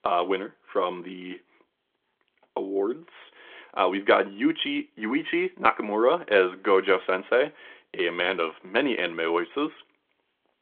uh, winner from the awards. Uh, we've got Yuichi, Yuichi Nakamura as Gojo Sensei, a man of many anime voices.